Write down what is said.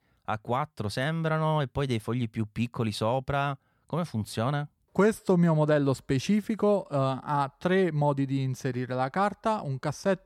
A4 sembrano, e poi dei fogli più piccoli sopra. Come funziona? Questo mio modello specifico uh, ha tre modi di inserire la carta: un